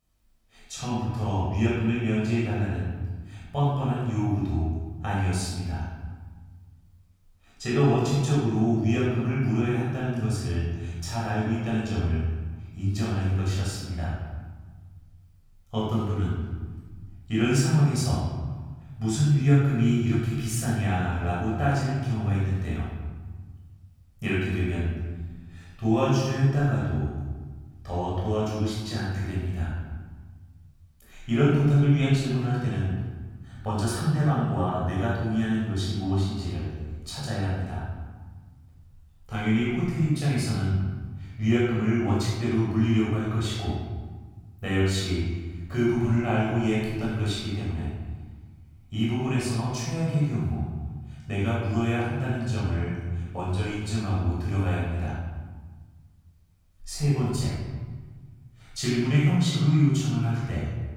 처음부터 위약금을 면제해달라는 뻔뻔한 요구도 아니었습니다. 제가 원칙적으로 위약금을 물어야 한다는 것을 잘 알고 있다는 점을 인정하는 것이었습니다. 어떤 분은 이런 상황에서 무슨 위약금이 이렇게 비싸냐 라고 따지는 경우가 있는데요. 이렇게 되면 도와주려 했다가도 더 도와주고 싶지 않게 됩니다. 이런 부탁을 위한 질문을 할 때는 먼저 상대방과 내가 동의하는 것이 무엇인지를 찾아야 합니다. 당연히 호텔 입장에서는 위약금을 원칙대로 물리려고 할 것이고, 내 역시 그 부분을 알고 예약했던 것이기 때문에 이 부분에서 최악의 경우 내가 물어야 한다는 점을 먼저 인정하고 들어가야 합니다. 세 번째, 질문의 형식으로 요청을 할 때,